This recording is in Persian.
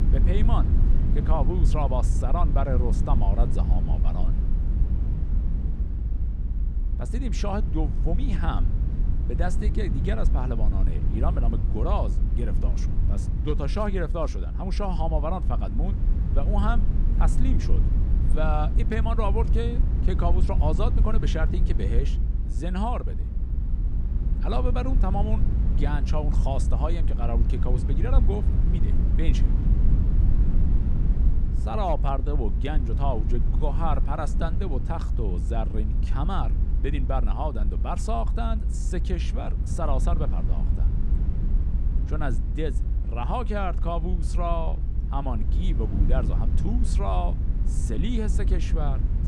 به پیمان که کاووس را با سران بر رستم آرد زها آوران پس دیدیم شاه دومی هم به دستی که دیگر از پهلوانان ایران به نام گراز گرفتار شد. پس دوتا شاه گرفتار شدن. همون شاه هاماوران فقط موند و اون هم تسلیم شد. و این پیمان رو آورد که که کاووس رو آزاد میکنه به شرط این که بهش زنهار بده. علاوه بر اون تمام اون گنچا اون خواسته هایی هم که قرار بود که کاووس بگیره هم گفت میده. به این شکل. سراپرده و گنج و تاوج گهر پرستنده و تخت و زرین کمر بدین برنهادند و برساختند سه کشور سراسر بپرداختند چون از دز رها کرد کاووس را همان گی و گودرز و هم توس را سلیح سه کشور